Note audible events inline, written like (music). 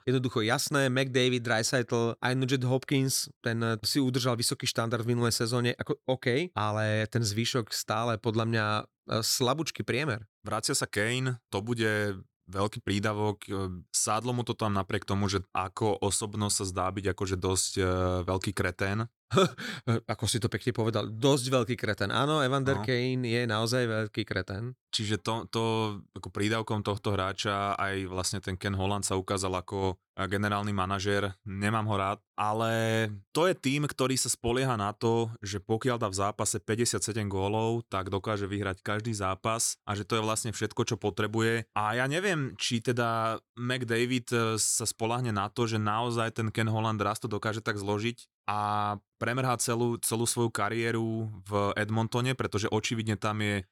Jednoducho jasné, McDavid, Dreisaitl, aj Nudget Hopkins, ten si udržal Vysoký štandard v minulé sezóne ako ok, ale ten zvyšok stále podľa mňa slabúčký priemer. Vrácia sa Kane, to bude veľký prídavok. Sádlo mu to tam napriek tomu, že ako osobno sa zdá byť akože dosť veľký kreten. (laughs) ako si to pekne povedal, dosť veľký kreten. Áno, Evander Aha. Kane je naozaj veľký kreten. Čiže to, to ako prídavkom tohto hráča aj vlastne ten Ken Holland sa ukázal ako... A generálny manažer, nemám ho rád, ale to je tým, ktorý sa spolieha na to, že pokiaľ dá v zápase 57 gólov, tak dokáže vyhrať každý zápas a že to je vlastne všetko, čo potrebuje. A ja neviem, či teda McDavid sa spolahne na to, že naozaj ten Ken Holland raz dokáže tak zložiť a premrhá celú, celú svoju kariéru v Edmontone, pretože očividne tam je